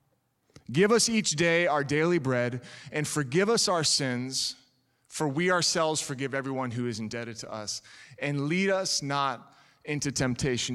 Give us each day our daily bread and forgive us our sins. For we ourselves forgive everyone who is indebted to us and lead us not into temptation.